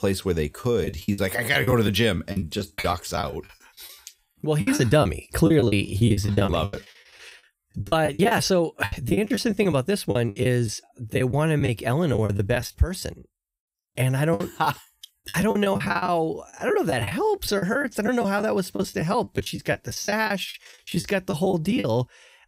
where they could, he's like, I got to go to the gym and just ducks out. well, he's a dummy. Clearly, he's a dummy. I love it. But yeah, so the interesting thing about this one is they want to make Eleanor the best person. And I don't I don't know how I don't know if that helps or hurts. I don't know how that was supposed to help, but she's got the sash, she's got the whole deal.